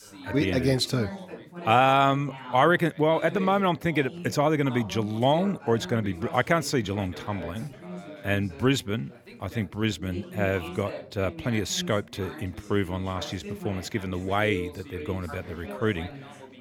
At the end against who? Um, I reckon, well, at the moment, I'm thinking it's either going to be Geelong or it's going to be. I can't see Geelong tumbling and Brisbane. I think Brisbane have got uh, plenty of scope to improve on last year's performance given the way that they've gone about their recruiting.